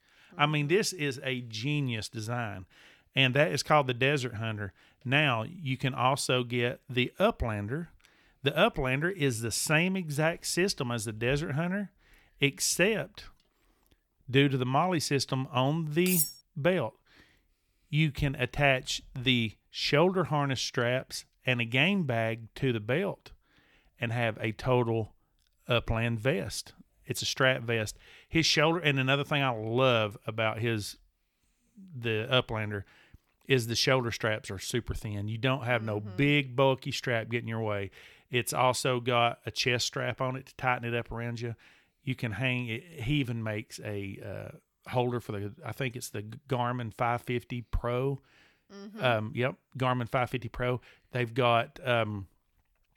i mean this is a genius design and that is called the desert hunter now you can also get the uplander the uplander is the same exact system as the desert hunter except due to the molly system on the belt you can attach the shoulder harness straps and a game bag to the belt and have a total upland vest it's a strap vest. his shoulder and another thing i love about his the uplander is the shoulder straps are super thin you don't have mm-hmm. no big bulky strap getting your way it's also got a chest strap on it to tighten it up around you. You can hang. it. He even makes a uh, holder for the. I think it's the Garmin 550 Pro. Mm-hmm. Um, yep, Garmin 550 Pro. They've got um, uh,